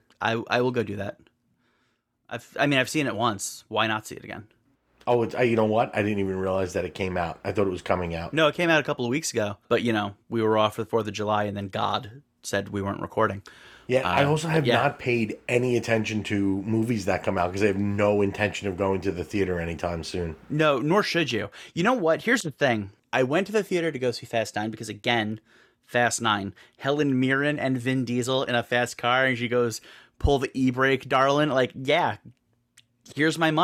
I I will go do that. I've, I mean, I've seen it once. Why not see it again? Oh, it's, I, you know what? I didn't even realize that it came out. I thought it was coming out. No, it came out a couple of weeks ago. But you know, we were off for the Fourth of July, and then God said we weren't recording. Yeah, um, I also have yeah. not paid any attention to movies that come out because I have no intention of going to the theater anytime soon. No, nor should you. You know what? Here's the thing. I went to the theater to go see Fast Nine because, again, Fast Nine. Helen Mirren and Vin Diesel in a fast car, and she goes, Pull the e brake, darling. Like, yeah, here's my